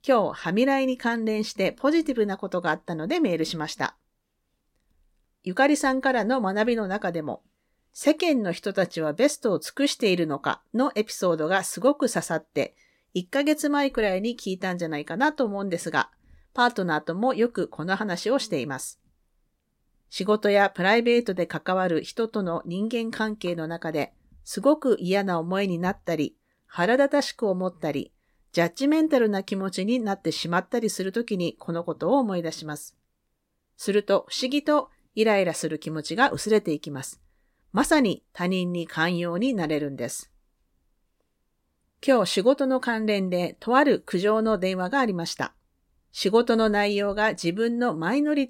今日、はみらいに関連してポジティブなことがあったのでメールしました。ゆかりさんからの学びの中でも、世間の人たちはベストを尽くしているのかのエピソードがすごく刺さって、1ヶ月前くらいに聞いたんじゃないかなと思うんですが、パートナーともよくこの話をしています。仕事やプライベートで関わる人との人間関係の中で、すごく嫌な思いになったり、腹立たしく思ったり、ジャッジメンタルな気持ちになってしまったりするときにこのことを思い出します。すると不思議とイライラする気持ちが薄れていきます。まさに他人に寛容になれるんです。今日仕事の関連でとある苦情の電話がありました。仕事の内容が自分のマイノリ